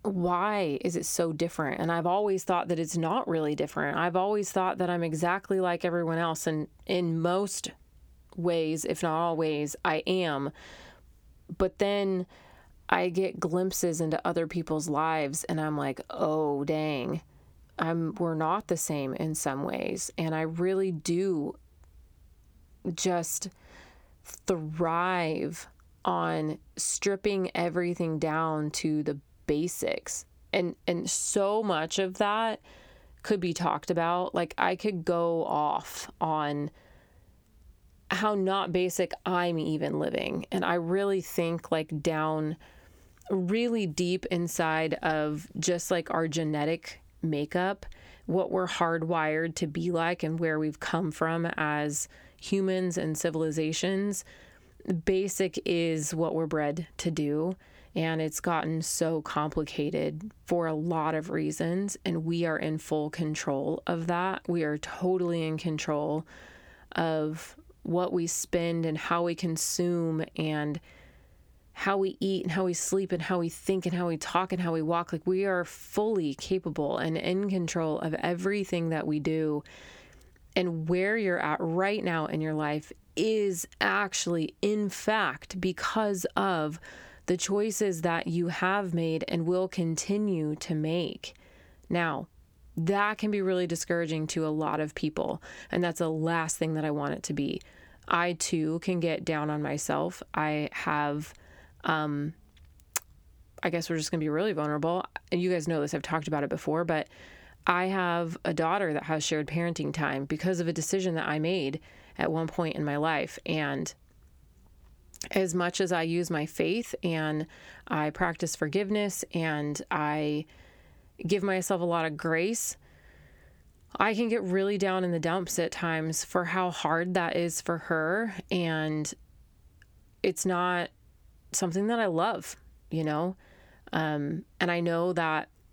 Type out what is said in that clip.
Why is it so different? And I've always thought that it's not really different. I've always thought that I'm exactly like everyone else. And in most ways, if not always, I am. But then, I get glimpses into other people's lives and I'm like, "Oh, dang. I'm we're not the same in some ways." And I really do just thrive on stripping everything down to the basics. And and so much of that could be talked about. Like I could go off on how not basic I'm even living. And I really think like down really deep inside of just like our genetic makeup, what we're hardwired to be like and where we've come from as humans and civilizations. Basic is what we're bred to do and it's gotten so complicated for a lot of reasons and we are in full control of that. We are totally in control of what we spend and how we consume and how we eat and how we sleep and how we think and how we talk and how we walk like we are fully capable and in control of everything that we do and where you're at right now in your life is actually in fact because of the choices that you have made and will continue to make now that can be really discouraging to a lot of people and that's the last thing that I want it to be i too can get down on myself i have um I guess we're just going to be really vulnerable. And you guys know this, I've talked about it before, but I have a daughter that has shared parenting time because of a decision that I made at one point in my life and as much as I use my faith and I practice forgiveness and I give myself a lot of grace, I can get really down in the dumps at times for how hard that is for her and it's not Something that I love, you know? Um, and I know that